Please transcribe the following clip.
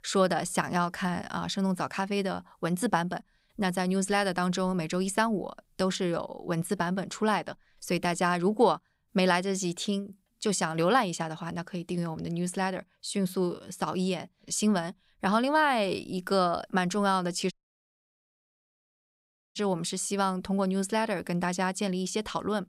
说的，想要看啊生动早咖啡的文字版本。那在 newsletter 当中，每周一三五都是有文字版本出来的，所以大家如果没来得及听，就想浏览一下的话，那可以订阅我们的 newsletter，迅速扫一眼新闻。然后另外一个蛮重要的，其实我们是希望通过 newsletter 跟大家建立一些讨论